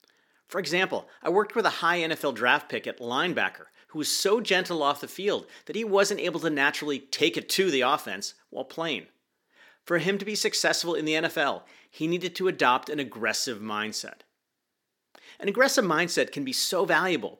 For example, I worked with a high NFL draft pick at linebacker who was so gentle off the field that he wasn't able to naturally take it to the offense while playing. For him to be successful in the NFL, he needed to adopt an aggressive mindset. An aggressive mindset can be so valuable